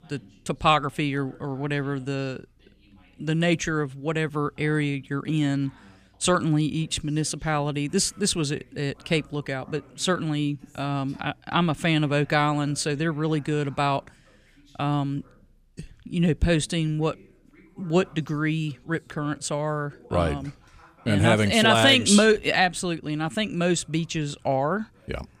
the topography or, or whatever the the nature of whatever area you're in. Certainly, each municipality. This this was at, at Cape Lookout, but certainly, um, I, I'm a fan of Oak Island, so they're really good about um, you know posting what what degree rip currents are. Right, um, and, and having I th- flags. and I think mo- absolutely, and I think most beaches are. Yeah.